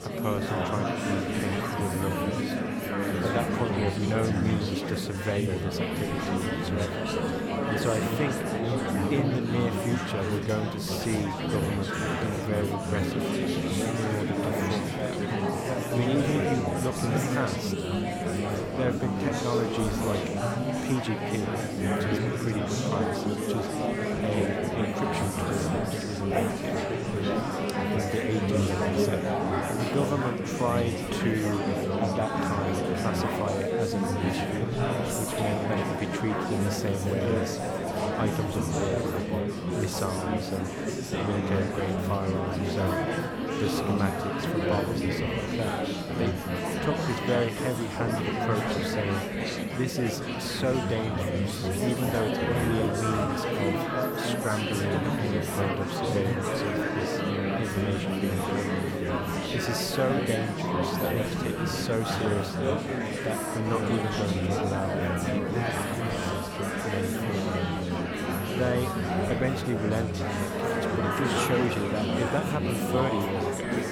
a person trying to communicate with another person at that point we have no means to surveil this activity whatsoever and so i think in the near future we're going to see governments acting very aggressively in order to thwart that i mean even if you look in the past there have been technologies like pgp which is pretty good privacy which is a encryption tool which was invented in the 80s, I want to say, the government tried to, at that time, classify it as a munition, which meant that it would be treated in the same way as items of war, like missiles and military grade firearms and the schematics for bombs and stuff like that. They took this very heavy handed approach of saying, This is so dangerous, even though it's only a means of scrambling any kind of surveillance of this. Information being encoded. This is so dangerous that we have to take this so seriously that we're not even going to allow people to have access to it in any form. They eventually relented in that case, but it just shows you that if that happened 30 years ago,